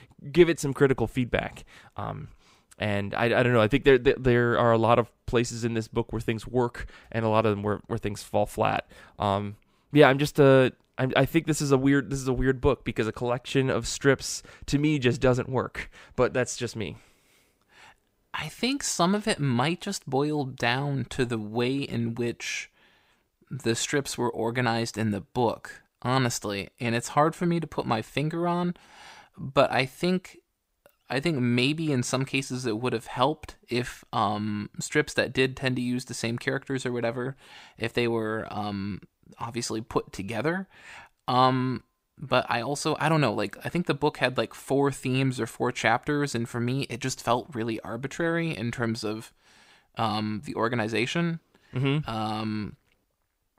give it some critical feedback. Um, and I I don't know I think there, there there are a lot of places in this book where things work and a lot of them where, where things fall flat. Um, yeah, I'm just a i am just I think this is a weird this is a weird book because a collection of strips to me just doesn't work. But that's just me. I think some of it might just boil down to the way in which the strips were organized in the book, honestly. And it's hard for me to put my finger on, but I think. I think maybe in some cases it would have helped if um, strips that did tend to use the same characters or whatever, if they were um, obviously put together. Um, but I also, I don't know, like, I think the book had like four themes or four chapters. And for me, it just felt really arbitrary in terms of um, the organization. Mm-hmm. Um,